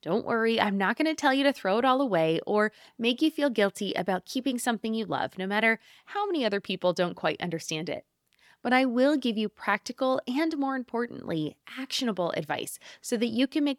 Don't worry, I'm not going to tell you to throw it all away or make you feel guilty about keeping something you love, no matter how many other people don't quite understand it. But I will give you practical and more importantly, actionable advice so that you can